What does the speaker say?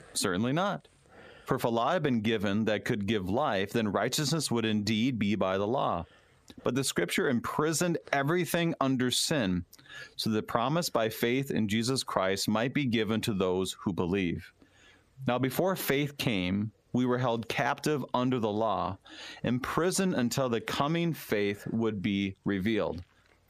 Certainly not. For if a law had been given that could give life, then righteousness would indeed be by the law. But the Scripture imprisoned everything under sin, so the promise by faith in Jesus Christ might be given to those who believe. Now before faith came, we were held captive under the law, imprisoned until the coming faith would be revealed.